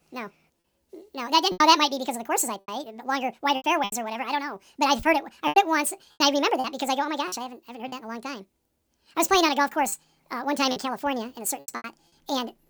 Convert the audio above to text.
no. No that, did, no, that might be because of the courses I play, but longer, wider fairways or whatever. I don't know. But I've heard it I heard it once, and I remember that because I go, oh my gosh, I haven't, I haven't heard that in a long time. I was playing on a golf course uh, one time in California in a certain spot, and